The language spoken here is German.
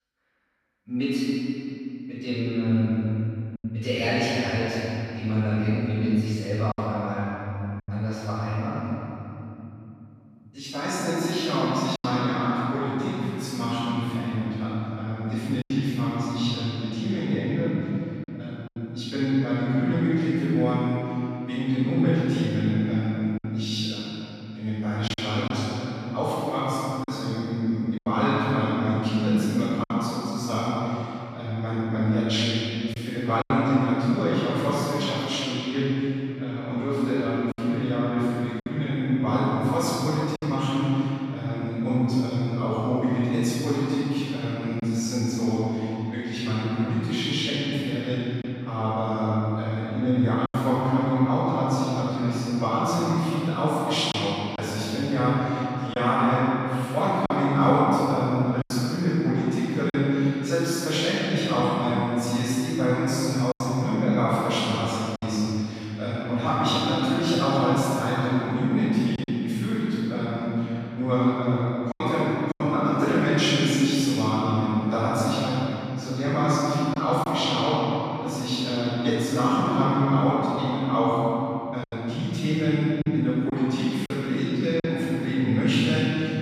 mit mit dem ähm, mit der Ehrlichkeit, die man dann irgendwie mit sich selber auf einmal anders vereinbart? Ich weiß nicht sicher, ob sich meine Art Politik zu machen verändert hat. Ähm, definitiv haben sich äh, die Themen geändert. Ähm, ich bin bei den Grünen Mitglied geworden wegen den Umweltthemen. Ähm, ich äh, ich bin im Bayerischen Wald äh, aufgewachsen, also im, im, im Wald mein, mein Kinderzimmer gehabt sozusagen. Äh, mein, mein Herz schlägt für den Wald und die Natur. Ich habe Forstwirtschaft studiert äh, und durfte dann viele Jahre für die Grünen Wald- und Forstpolitik machen ähm, und äh, auch Mobilitätspolitik. Ähm, das sind so wirklich meine politischen Steckenpferde. Aber äh, in den Jahren vor dem Coming-Out, da hat sich natürlich so wahnsinnig viel aufgestaut. Also ich bin ja die Jahre vor dem Coming-Out ähm, als grüne Politikerin selbstverständlich auch beim CSD bei uns zu Hause in Nürnberg auf der Straße gewesen äh, und habe mich natürlich auch als Teil der Community gefühlt. Ähm, nur äh, konnte, konnten andere Menschen das nicht so wahrnehmen und da hat sich halt so dermaßen viel aufgestaut dass ich äh, jetzt nach dem Coming-out eben auch äh, die Themen in der Politik vertrete und vertreten möchte,